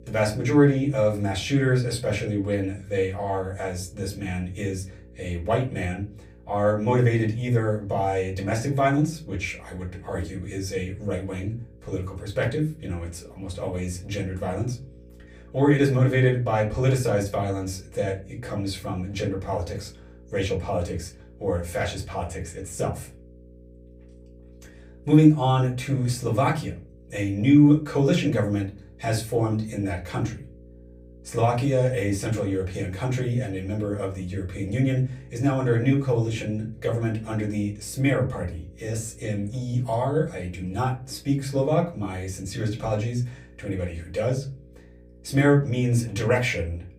the vast majority of mass shooters, especially when they are, as this man is, a white man, are motivated either by domestic violence, which I would argue is a right wing political perspective, you know, it's almost always gendered violence, or it is motivated by politicized violence that it comes from gender politics, racial politics or fascist politics itself. Moving on to Slovakia, a new coalition government has formed in that country. Slovakia, a central European country and a member of the European Union, is now under a new coalition government under the Smer party. S M E R. I do not speak Slovak, my sincerest apologies to anybody who does. Smer means direction